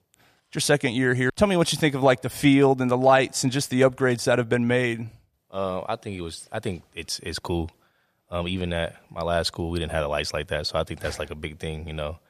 Your second year here. Tell me what you think of like the field and the lights and just the upgrades that have been made. Uh, I think it was. I think it's it's cool. Um, even at my last school, we didn't have the lights like that. So I think that's like a big thing. You know,